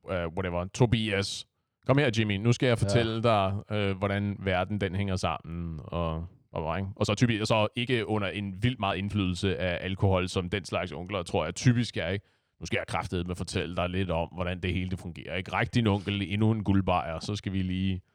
uh, whatever, Tobias. Kom her, Jimmy. Nu skal jeg fortælle ja. dig, uh, hvordan verden den hænger sammen. Og, og, og, så typisk, så ikke under en vildt meget indflydelse af alkohol, som den slags onkler, tror jeg typisk er. Ikke? Nu skal jeg kraftedet med at fortælle dig lidt om, hvordan det hele det fungerer. Ikke? rigtig din onkel endnu en guldbar, og så skal vi lige